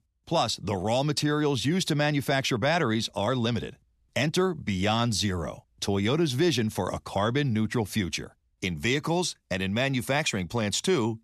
plus the raw materials used to manufacture batteries are limited enter beyond zero Toyota's vision for a carbon neutral future in vehicles and in manufacturing plants, too,